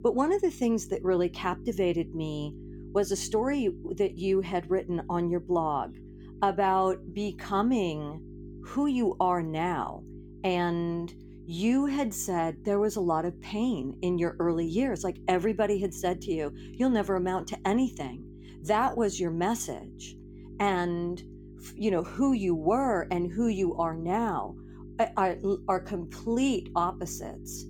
But one of the things that really captivated me was a story that you had written on your blog. About becoming who you are now. And you had said there was a lot of pain in your early years. Like everybody had said to you, you'll never amount to anything. That was your message. And, you know, who you were and who you are now are, are complete opposites.